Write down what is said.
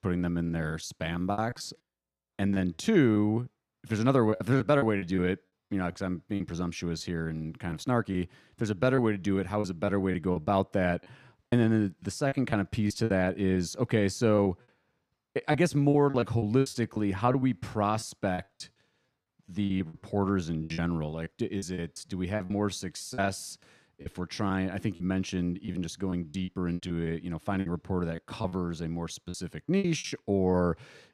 putting them in their spam box? And then, two, if there's another way, if there's a better way to do it, you know, because I'm being presumptuous here and kind of snarky, if there's a better way to do it, how is a better way to go about that? And then the second kind of piece to that is, okay, so. I guess more like holistically, how do we prospect the reporters in general? Like, is it, do we have more success if we're trying? I think you mentioned even just going deeper into it, you know, finding a reporter that covers a more specific niche, or